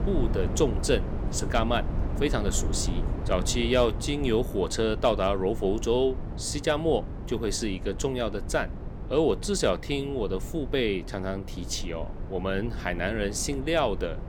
部的重镇斯干曼非常的熟悉。早期要经由火车到达柔佛州西加莫，就会是一个重要的站。而我至少听我的父辈常常提起哦，我们海南人姓廖的